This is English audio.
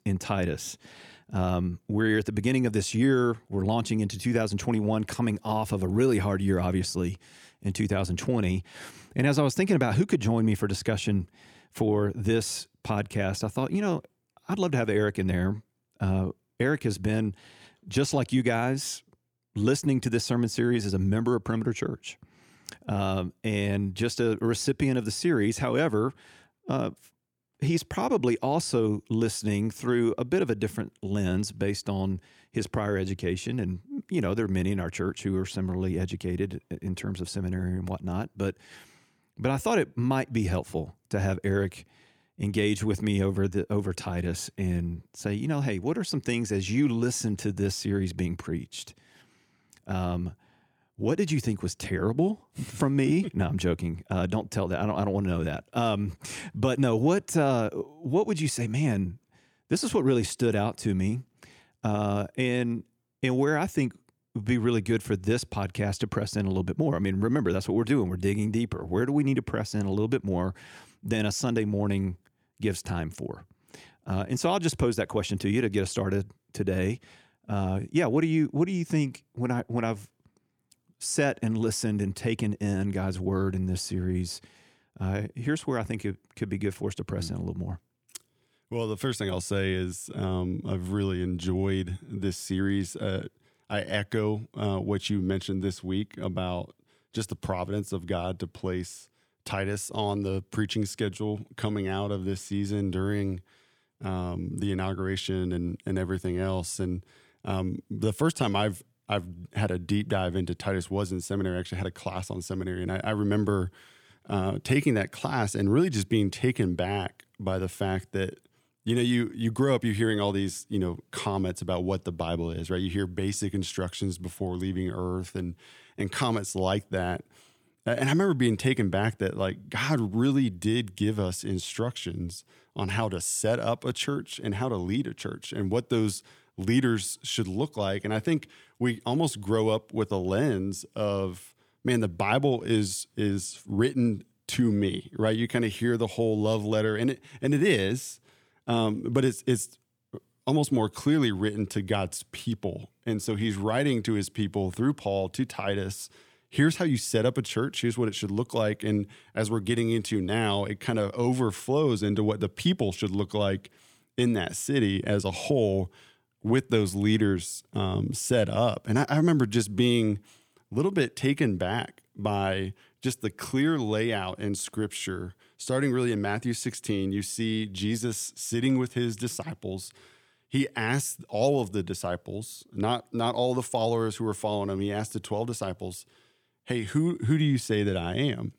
in titus We're at the beginning of this year. We're launching into 2021, coming off of a really hard year, obviously, in 2020. And as I was thinking about who could join me for discussion for this podcast, I thought, you know, I'd love to have Eric in there. Uh, Eric has been, just like you guys, listening to this sermon series as a member of Perimeter Church Uh, and just a recipient of the series. However, he's probably also listening through a bit of a different lens based on his prior education and you know there are many in our church who are similarly educated in terms of seminary and whatnot but but i thought it might be helpful to have eric engage with me over the over titus and say you know hey what are some things as you listen to this series being preached um what did you think was terrible from me? no, I'm joking. Uh, don't tell that. I don't. I don't want to know that. Um, but no, what uh, what would you say? Man, this is what really stood out to me, uh, and and where I think would be really good for this podcast to press in a little bit more. I mean, remember that's what we're doing. We're digging deeper. Where do we need to press in a little bit more than a Sunday morning gives time for? Uh, and so I'll just pose that question to you to get us started today. Uh, yeah, what do you what do you think when I when I've Set and listened and taken in God's word in this series. Uh, here's where I think it could be good for us to press mm-hmm. in a little more. Well, the first thing I'll say is um, I've really enjoyed this series. Uh, I echo uh, what you mentioned this week about just the providence of God to place Titus on the preaching schedule coming out of this season during um, the inauguration and, and everything else. And um, the first time I've I've had a deep dive into Titus. Was in seminary, I actually had a class on seminary, and I, I remember uh, taking that class and really just being taken back by the fact that you know you you grow up you're hearing all these you know comments about what the Bible is right. You hear basic instructions before leaving Earth and and comments like that, and I remember being taken back that like God really did give us instructions on how to set up a church and how to lead a church and what those leaders should look like and i think we almost grow up with a lens of man the bible is is written to me right you kind of hear the whole love letter and it and it is um but it's it's almost more clearly written to god's people and so he's writing to his people through paul to titus here's how you set up a church here's what it should look like and as we're getting into now it kind of overflows into what the people should look like in that city as a whole with those leaders um, set up and I, I remember just being a little bit taken back by just the clear layout in scripture starting really in matthew 16 you see jesus sitting with his disciples he asked all of the disciples not not all the followers who were following him he asked the 12 disciples hey who, who do you say that i am